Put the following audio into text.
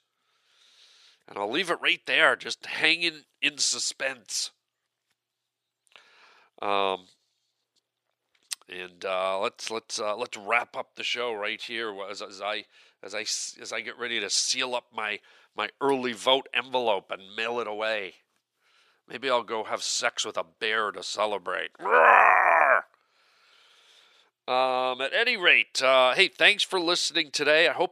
And I'll leave it right there, just hanging in suspense. Um, and uh, let's let's uh, let's wrap up the show right here as, as I as I as I get ready to seal up my my early vote envelope and mail it away. Maybe I'll go have sex with a bear to celebrate. Um, at any rate, uh, hey thanks for listening today. I